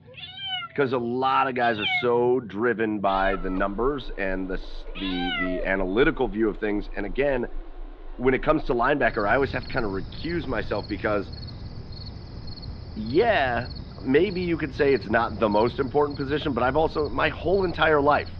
Because a lot of guys are so driven by the numbers and the, the, the analytical view of things. And again, when it comes to linebacker, I always have to kind of recuse myself because, yeah, maybe you could say it's not the most important position, but I've also, my whole entire life,